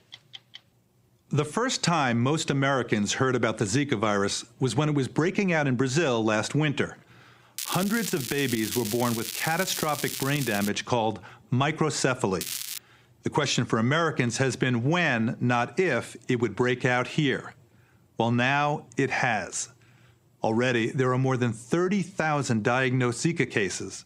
The first time most Americans heard about the zika virus was when it was breaking out in Brazil last winter. Hundreds of babies were born with catastrophic brain damage called microcephaly. The question for Americans has been when, not if, it would break out here. Well, now it has. Already, there are more than 30,000 diagnosed Zika cases,